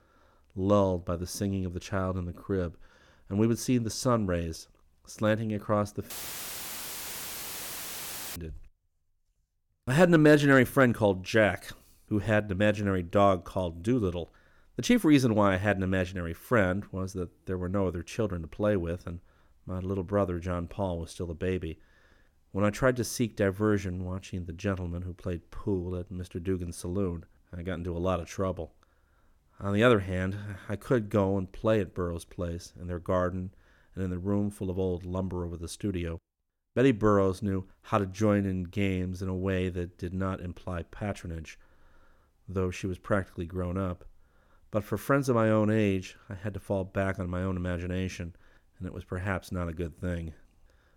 lulled by the singing of the child in the crib, and we would see the sun rays slanting across the ended. I had an imaginary friend called Jack, who had an imaginary dog called Doolittle. The chief reason why I had an imaginary friend was that there were no other children to play with, and my little brother John Paul was still a baby. When I tried to seek diversion watching the gentleman who played pool at Mr Dugan's saloon, I got into a lot of trouble. On the other hand, I could go and play at Burroughs Place, in their garden, and in the room full of old lumber over the studio betty burroughs knew how to join in games in a way that did not imply patronage though she was practically grown up but for friends of my own age i had to fall back on my own imagination and it was perhaps not a good thing.